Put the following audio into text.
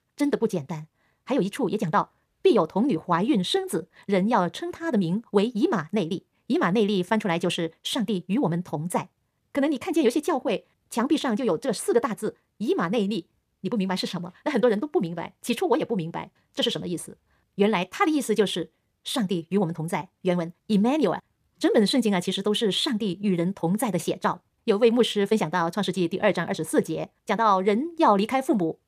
真的不简单。还有一处也讲到，必有童女怀孕生子，人要称他的名为以马内利。以马内利翻出来就是上帝与我们同在。可能你看见有些教会。墙壁上就有这四个大字“以马内利”，你不明白是什么？而很多人都不明白。起初我也不明白这是什么意思。原来他的意思就是上帝与我们同在。原文 “Emmanuel”。Immanuel, 整本圣经啊，其实都是上帝与人同在的写照。有一位牧师分享到《创世纪》第二章二十四节。讲到人要离开父母